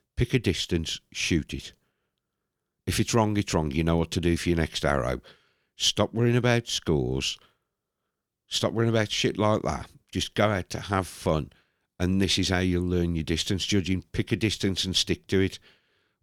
pick a distance, shoot it. If it's wrong, it's wrong. You know what to do for your next arrow. Stop worrying about scores. Stop worrying about shit like that. Just go out to have fun. And this is how you'll learn your distance judging pick a distance and stick to it.